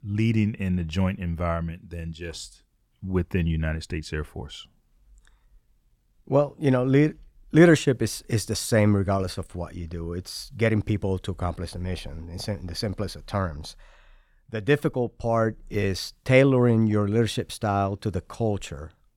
leading in the joint environment than just within United States Air Force. Well, you know, lead, leadership is, is the same regardless of what you do. It's getting people to accomplish a mission it's in the simplest of terms. The difficult part is tailoring your leadership style to the culture